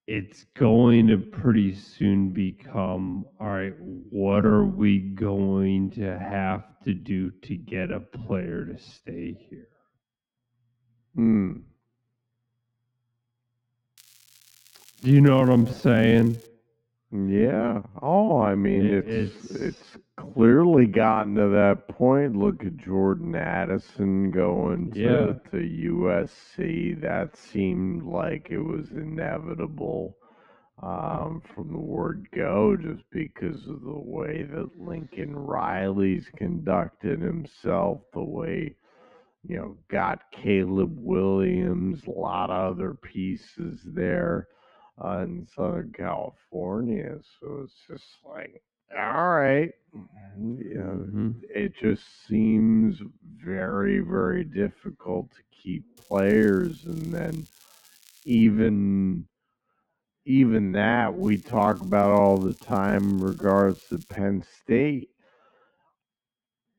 it's going to pretty soon become all right. What are we going to have to do to get a player to stay here? Hmm. Do you know what I'm saying? Yeah. Oh, I mean, it's, it's it's clearly gotten to that point. Look at Jordan Addison going to yeah. to USC. That seemed like it was inevitable um, from the word go, just because of the way that Lincoln Riley's conducted himself, the way you know got Caleb Williams, a lot of other pieces there uh, in Southern California. So it's just like, all right, you know, mm-hmm. it just seems very very difficult to keep players. And then even even that we talk about all the time in regards to Penn State.